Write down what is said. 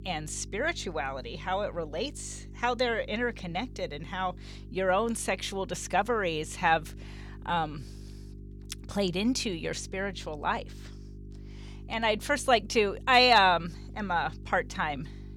and spirituality, how it relates, how they're interconnected, and how your own sexual discoveries have. Um, Played into your spiritual life. And I'd first like to, I um, am a part time.